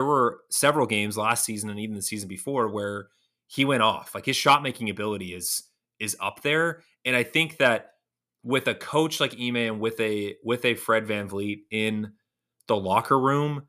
were several games last season and even the season before where he went off, like his shot making ability is, is up there. And I think that with a coach like Ime and with a, with a Fred Van Vliet in the locker room,